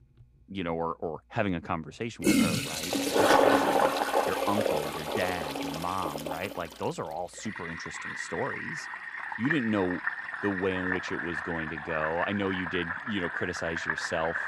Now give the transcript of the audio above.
you know, or or having a conversation with her, right? Your cousin, your uncle, your dad, your mom, right? Like those are all super interesting stories. You didn't know the way in which it was going to go. I know you did. You know, criticize yourself,